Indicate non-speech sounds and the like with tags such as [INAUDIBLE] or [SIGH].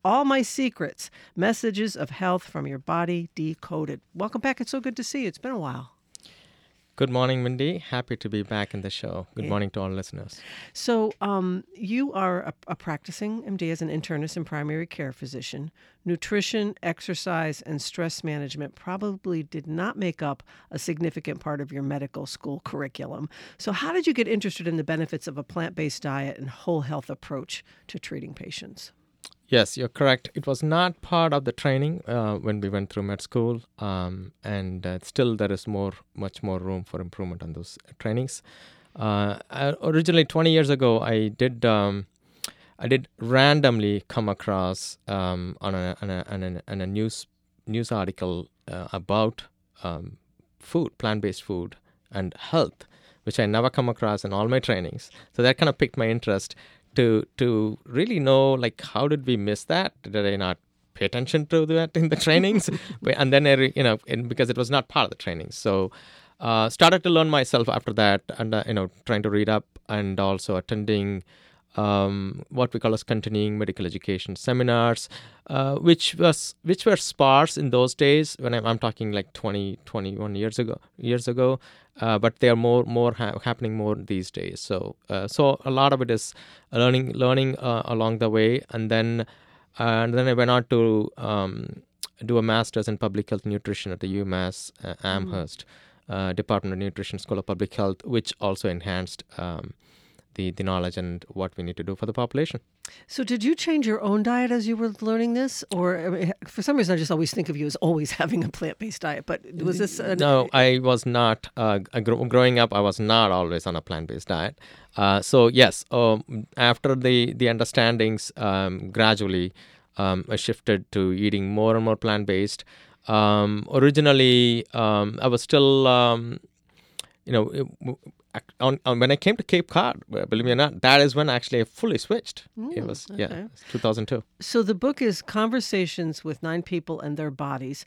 All My Secrets Messages of Health from Your Body Decoded. Welcome back. It's so good to see you. It's been a while. Good morning, Mindy. Happy to be back in the show. Good yeah. morning to all listeners. So, um, you are a practicing MD as an internist and primary care physician. Nutrition, exercise, and stress management probably did not make up a significant part of your medical school curriculum. So, how did you get interested in the benefits of a plant based diet and whole health approach to treating patients? Yes, you're correct. It was not part of the training uh, when we went through med school. Um, and uh, still there is more, much more room for improvement on those trainings. Uh, originally, 20 years ago, I did um, I did randomly come across um, on, a, on, a, on, a, on a news, news article uh, about um, food, plant-based food and health, which I never come across in all my trainings. So that kind of picked my interest. To, to really know, like, how did we miss that? Did I not pay attention to that in the trainings? [LAUGHS] but, and then, I re, you know, because it was not part of the training, so uh, started to learn myself after that, and uh, you know, trying to read up and also attending um, what we call as continuing medical education seminars, uh, which was which were sparse in those days when I'm, I'm talking like 20, 21 years ago years ago. Uh, but they are more, more ha- happening more these days. So, uh, so a lot of it is learning, learning, uh, along the way. And then, uh, and then I went on to, um, do a master's in public health nutrition at the UMass uh, Amherst, mm-hmm. uh, Department of Nutrition School of Public Health, which also enhanced, um, the, the knowledge and what we need to do for the population. So, did you change your own diet as you were learning this? Or I mean, for some reason, I just always think of you as always having a plant based diet. But was this an... No, I was not. Uh, growing up, I was not always on a plant based diet. Uh, so, yes, um, after the the understandings, um, gradually um, I shifted to eating more and more plant based. Um, originally, um, I was still, um, you know. It, when I came to Cape Cod, believe me or not, that is when I actually I fully switched. Mm, it was okay. yeah, two thousand two. So the book is conversations with nine people and their bodies,